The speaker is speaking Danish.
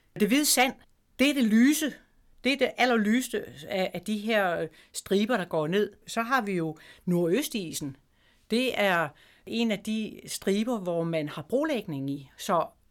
Det hvide sand, det er det lyse det er det allerlyste af de her striber, der går ned. Så har vi jo nordøstisen. Det er en af de striber, hvor man har brolægning i. Så